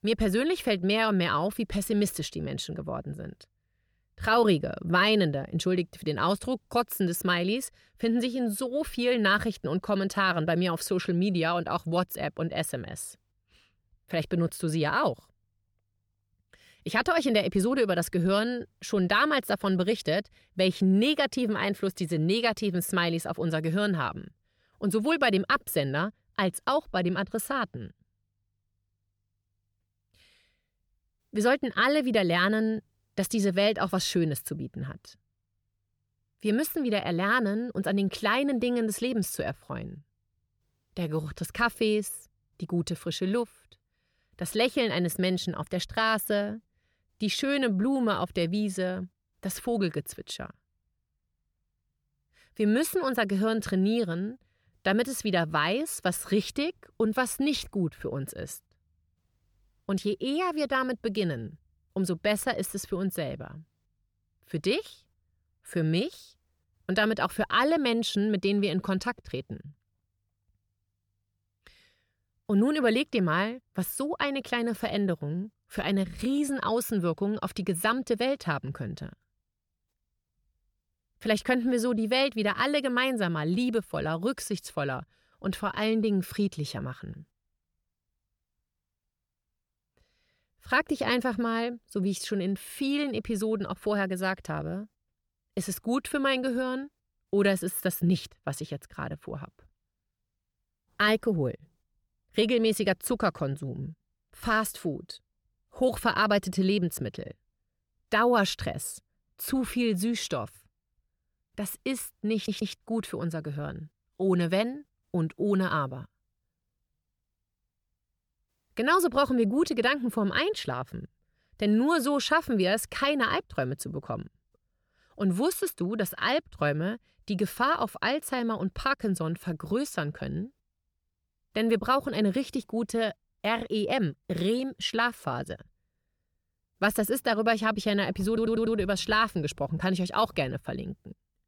Mir persönlich fällt mehr und mehr auf, wie pessimistisch die Menschen geworden sind. Traurige, weinende, entschuldigt für den Ausdruck, kotzende Smileys finden sich in so vielen Nachrichten und Kommentaren bei mir auf Social Media und auch WhatsApp und SMS. Vielleicht benutzt du sie ja auch. Ich hatte euch in der Episode über das Gehirn schon damals davon berichtet, welchen negativen Einfluss diese negativen Smileys auf unser Gehirn haben. Und sowohl bei dem Absender als auch bei dem Adressaten. Wir sollten alle wieder lernen, dass diese Welt auch was schönes zu bieten hat. Wir müssen wieder erlernen, uns an den kleinen Dingen des Lebens zu erfreuen. Der Geruch des Kaffees, die gute frische Luft, das Lächeln eines Menschen auf der Straße, die schöne Blume auf der Wiese, das Vogelgezwitscher. Wir müssen unser Gehirn trainieren, damit es wieder weiß, was richtig und was nicht gut für uns ist. Und je eher wir damit beginnen, Umso besser ist es für uns selber, für dich, für mich und damit auch für alle Menschen, mit denen wir in Kontakt treten. Und nun überleg dir mal, was so eine kleine Veränderung für eine riesen Außenwirkung auf die gesamte Welt haben könnte. Vielleicht könnten wir so die Welt wieder alle gemeinsamer, liebevoller, rücksichtsvoller und vor allen Dingen friedlicher machen. Frag dich einfach mal, so wie ich es schon in vielen Episoden auch vorher gesagt habe, ist es gut für mein Gehirn oder ist es das nicht, was ich jetzt gerade vorhab? Alkohol, regelmäßiger Zuckerkonsum, Fastfood, hochverarbeitete Lebensmittel, Dauerstress, zu viel Süßstoff – das ist nicht gut für unser Gehirn, ohne Wenn und ohne Aber. Genauso brauchen wir gute Gedanken vorm Einschlafen. Denn nur so schaffen wir es, keine Albträume zu bekommen. Und wusstest du, dass Albträume die Gefahr auf Alzheimer und Parkinson vergrößern können? Denn wir brauchen eine richtig gute REM, REM-Schlafphase. Was das ist, darüber habe ich in einer Episode übers Schlafen gesprochen, kann ich euch auch gerne verlinken.